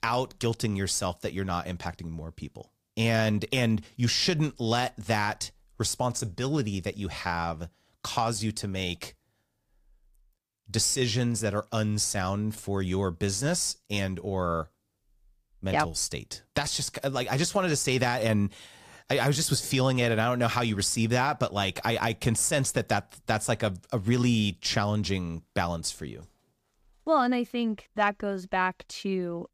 guilting yourself that you're not impacting more people and and you shouldn't let that responsibility that you have cause you to make decisions that are unsound for your business and or mental yeah. state that's just like i just wanted to say that and I was just was feeling it and I don't know how you receive that, but like I, I can sense that, that that's like a, a really challenging balance for you. Well, and I think that goes back to